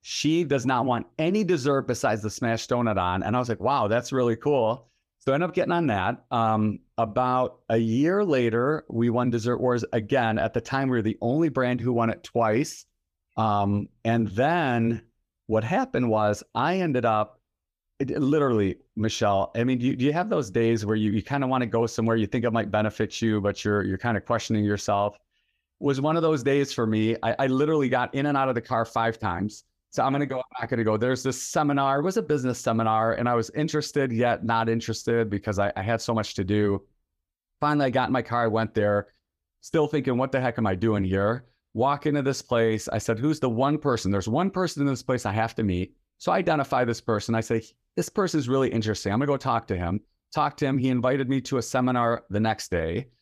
She does not want any dessert besides the Smash Donut on. And I was like, Wow, that's really cool so i ended up getting on that um, about a year later we won Dessert wars again at the time we were the only brand who won it twice um, and then what happened was i ended up it, literally michelle i mean do you, do you have those days where you, you kind of want to go somewhere you think it might benefit you but you're, you're kind of questioning yourself it was one of those days for me I, I literally got in and out of the car five times so I'm gonna go. I'm not gonna go. There's this seminar, it was a business seminar, and I was interested yet not interested because I, I had so much to do. Finally, I got in my car, I went there, still thinking, what the heck am I doing here? Walk into this place. I said, Who's the one person? There's one person in this place I have to meet. So I identify this person. I say, This person is really interesting. I'm gonna go talk to him. Talk to him. He invited me to a seminar the next day.